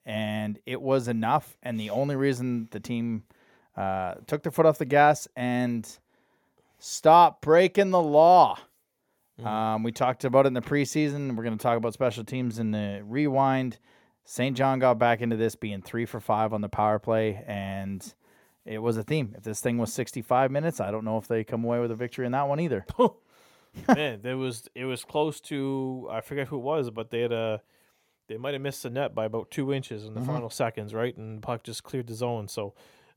And it was enough. And the only reason the team uh, took their foot off the gas and. Stop breaking the law. Mm-hmm. Um, we talked about it in the preseason. We're going to talk about special teams in the rewind. St. John got back into this being three for five on the power play, and it was a theme. If this thing was 65 minutes, I don't know if they come away with a victory in that one either. Man, there was, it was close to, I forget who it was, but they had a, they might have missed the net by about two inches in the mm-hmm. final seconds, right? And Puck just cleared the zone. So, uh,